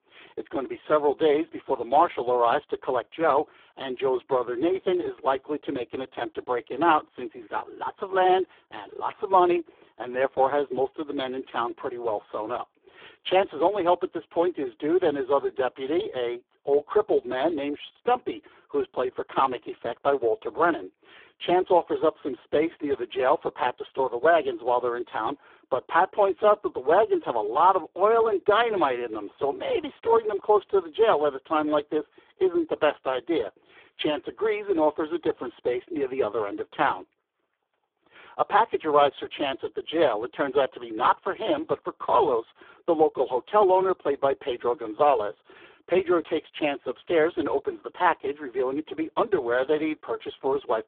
It's going to be several days before the marshal arrives to collect Joe, and Joe's brother Nathan is likely to make an attempt to break him out since he's got lots of land and lots of money, and therefore has most of the men in town pretty well sewn up. Chance's only help at this point is Dude and his other deputy, a old crippled man named Stumpy, who's played for comic effect by Walter Brennan. Chance offers up some space near the jail for Pat to store the wagons while they're in town, but Pat points out that the wagons have a lot of oil and dynamite in them, so maybe storing them close to the jail at a time like this isn't the best idea. Chance agrees and offers a different space near the other end of town. A package arrives for chance at the jail. It turns out to be not for him, but for Carlos, the local hotel owner, played by Pedro Gonzalez pedro takes chance upstairs and opens the package revealing it to be underwear that he'd purchased for his